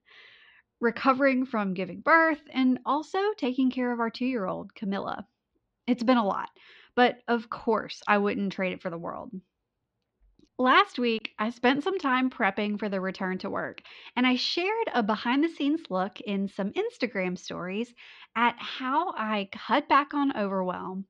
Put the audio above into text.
recovering from giving birth, and also taking care of our two year old, Camilla. It's been a lot, but of course I wouldn't trade it for the world. Last week, I spent some time prepping for the return to work, and I shared a behind the scenes look in some Instagram stories at how I cut back on overwhelm